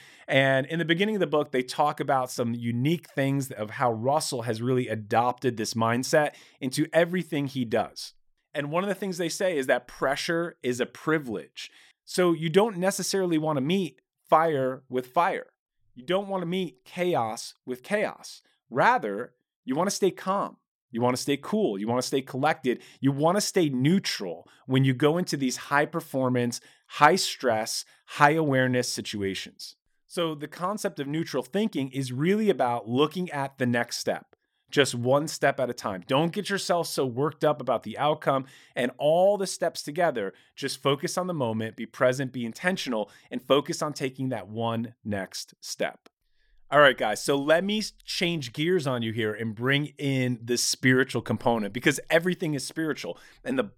And in the beginning of the book, they talk about some unique things of how Russell has really adopted this mindset into everything he does. And one of the things they say is that pressure is a privilege. So, you don't necessarily want to meet fire with fire, you don't want to meet chaos with chaos. Rather, you want to stay calm. You wanna stay cool. You wanna stay collected. You wanna stay neutral when you go into these high performance, high stress, high awareness situations. So, the concept of neutral thinking is really about looking at the next step, just one step at a time. Don't get yourself so worked up about the outcome and all the steps together. Just focus on the moment, be present, be intentional, and focus on taking that one next step. All right, guys, so let me change gears on you here and bring in the spiritual component because everything is spiritual. And the